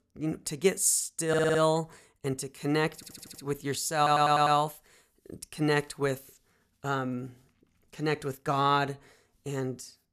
you know, to get still and to connect with yourself. Connect with, um, connect with God, and